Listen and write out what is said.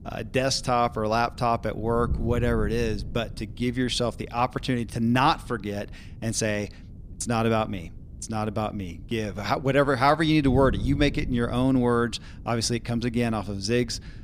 uh, desktop or laptop at work, whatever it is, but to give yourself the opportunity to not forget and say, it's not about me it's not about me give whatever however you need to word it you make it in your own words obviously it comes again off of zig's